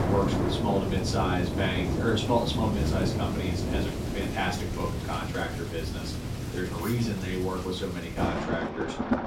Works with small to mid sized banks or small small to mid sized companies and has a fantastic book of contractor business. There's a reason they work with so many contractors.